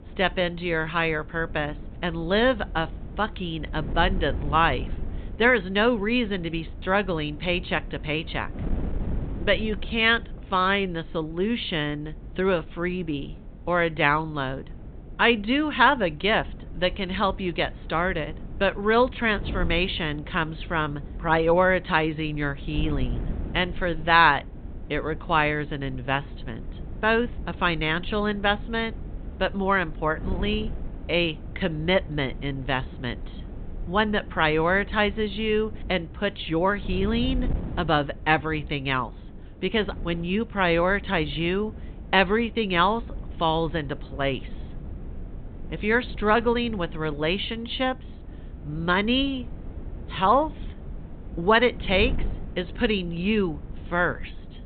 step into your higher purpose and live a fucking abundant life. There is no reason to be struggling paycheck to paycheck. But you can't find the solution through a freebie or a download. I do have a gift that can help you get started, but real transformation comes from prioritizing your healing. And for that, It requires an investment, both a financial investment, but more importantly, a commitment investment, one that prioritizes you and puts your healing above everything else. Because when you prioritize you, everything else falls into place. If you're struggling with relationships, money, health, what it takes is putting you first.